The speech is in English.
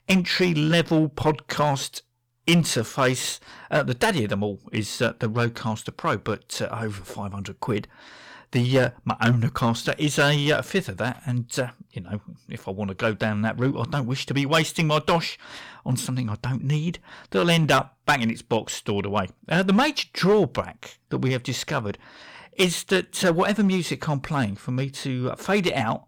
entry level podcast interface. Uh, the daddy of them all is uh, the Rodecaster Pro, but uh, over 500 quid. The, uh, my owner caster is a uh, fifth of that, and uh, you know, if I want to go down that route, I don't wish to be wasting my dosh on something I don't need that'll end up back in its box stored away. Uh, the major drawback that we have discovered is that uh, whatever music I'm playing for me to uh, fade it out,